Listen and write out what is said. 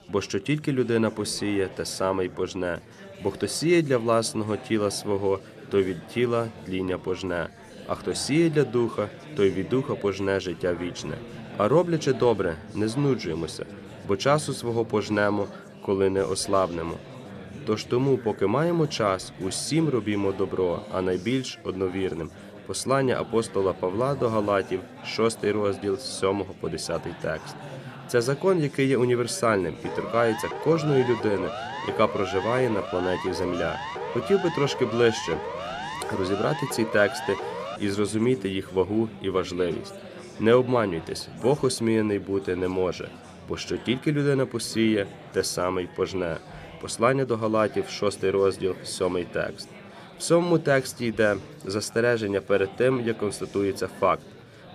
бо що тільки людина посіє те саме й пожне, бо хто сіє для власного тіла свого, то від тіла тління пожне, а хто сіє для духа, той від духа пожне життя вічне. А роблячи добре, не знуджуємося, бо часу свого пожнемо, коли не ослабнемо. Тож тому, поки маємо час, усім робімо добро, а найбільш одновірним. Послання апостола Павла до Галатів, 6 розділ 7 по 10 текст. Це закон, який є універсальним і торкається кожної людини, яка проживає на планеті Земля. Хотів би трошки ближче розібрати ці тексти і зрозуміти їх вагу і важливість. Не обманюйтесь, Бог усміяний бути не може, бо що тільки людина посіє, те саме й пожне. Послання до Галатів, 6 розділ, 7 текст. В цьому тексті йде застереження перед тим, як констатується факт,